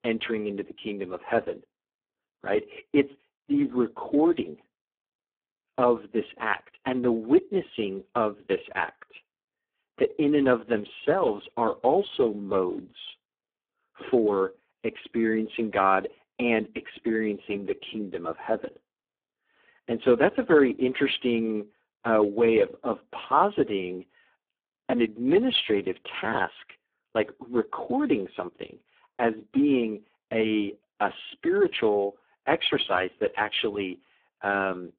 entering into the kingdom of heaven, right? It's the recording of this act and the witnessing of this act that, in and of themselves, are also modes for experiencing God. And experiencing the kingdom of heaven. And so that's a very interesting uh, way of, of positing an administrative task, like recording something, as being a, a spiritual exercise that actually um,